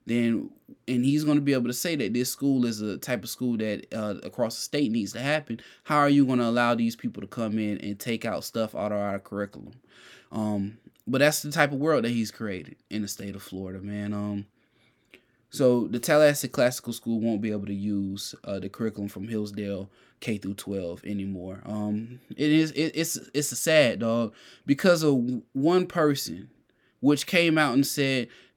then and he's going to be able to say that this school is a type of school that uh, across the state needs to happen how are you going to allow these people to come in and take out stuff out of our curriculum um, but that's the type of world that he's created in the state of florida man um, so the tallahassee classical school won't be able to use uh, the curriculum from hillsdale k-12 anymore um, it is, it, it's, it's a sad dog because of one person which came out and said